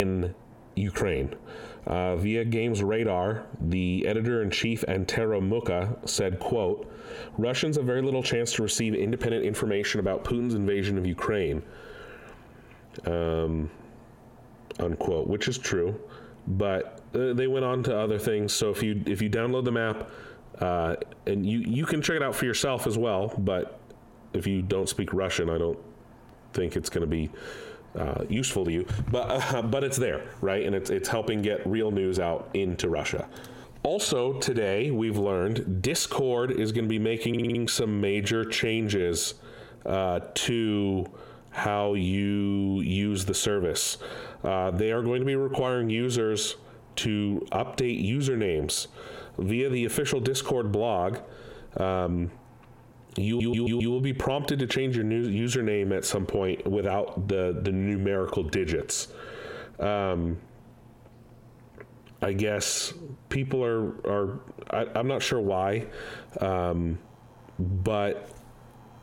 Ukraine uh, via Games Radar. The editor in chief Antero Muka said, "Quote: Russians have very little chance to receive independent information about Putin's invasion of Ukraine." Um, unquote, which is true, but uh, they went on to other things. So if you if you download the map. Uh, and you, you can check it out for yourself as well. But if you don't speak Russian, I don't think it's going to be uh, useful to you. But, uh, but it's there, right? And it's, it's helping get real news out into Russia. Also, today we've learned Discord is going to be making some major changes uh, to how you use the service. Uh, they are going to be requiring users to update usernames. Via the official Discord blog, um, you will be prompted to change your new username at some point without the, the numerical digits. Um, I guess people are are I, I'm not sure why, um, but